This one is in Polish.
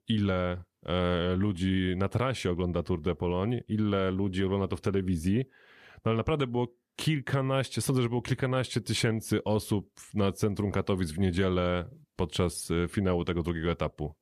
ile e, ludzi na trasie ogląda Tour de Poloń, ile ludzi ogląda to w telewizji, no, ale naprawdę było kilkanaście, sądzę, że było kilkanaście tysięcy osób na centrum Katowic w niedzielę podczas finału tego drugiego etapu.